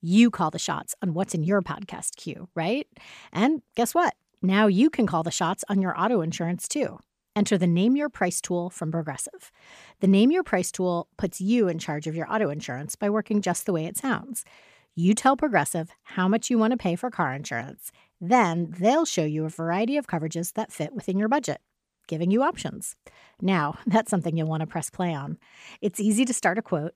you call the shots on what's in your podcast queue, right? And guess what? Now you can call the shots on your auto insurance too. Enter the Name Your Price tool from Progressive. The Name Your Price tool puts you in charge of your auto insurance by working just the way it sounds. You tell Progressive how much you want to pay for car insurance. Then they'll show you a variety of coverages that fit within your budget, giving you options. Now, that's something you'll want to press play on. It's easy to start a